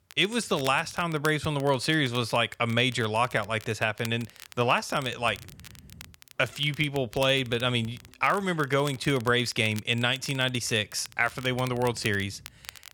It was the last time the Braves won the World Series was like a major lockout like this happened. And the last time it like a few people played, but I mean, I remember going to a Braves game in nineteen ninety six after they won the World Series